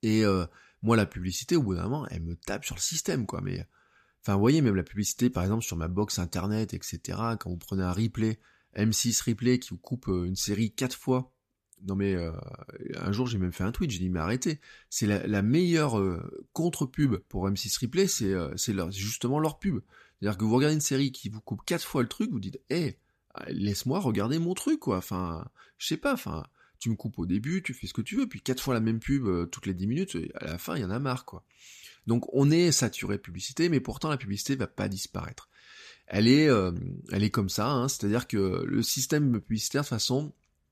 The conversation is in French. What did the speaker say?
Et, euh, moi, la publicité, au bout d'un moment, elle me tape sur le système, quoi. Mais, enfin, vous voyez, même la publicité, par exemple, sur ma box internet, etc., quand vous prenez un replay, M6 Replay qui vous coupe une série quatre fois. Non mais euh, un jour j'ai même fait un tweet, j'ai dit mais arrêtez, c'est la, la meilleure euh, contre-pub pour M6 Replay, c'est, euh, c'est, c'est justement leur pub. C'est-à-dire que vous regardez une série qui vous coupe quatre fois le truc, vous dites hé, hey, laisse-moi regarder mon truc, quoi. Enfin je sais pas, enfin, tu me coupes au début, tu fais ce que tu veux, puis quatre fois la même pub euh, toutes les dix minutes, et à la fin il y en a marre, quoi. Donc on est saturé publicité, mais pourtant la publicité va pas disparaître. Elle est, euh, elle est comme ça, hein, c'est-à-dire que le système publicitaire, de façon